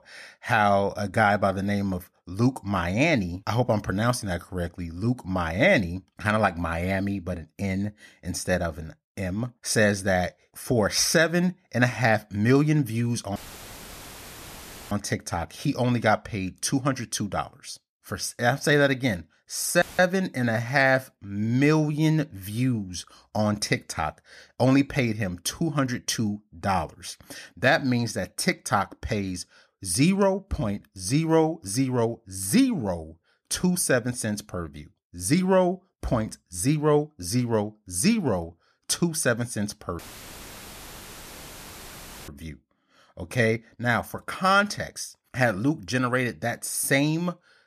how a guy by the name of Luke Miami, I hope I'm pronouncing that correctly. Luke Miami, kind of like Miami, but an N instead of an M says that for seven and a half million views on TikTok, he only got paid $202. For I'll say that again, seven and a half million views on TikTok only paid him two hundred two dollars. That means that TikTok pays zero point zero zero zero two seven cents per view. Zero point zero zero zero two seven cents per view. Okay, now for context, had Luke generated that same.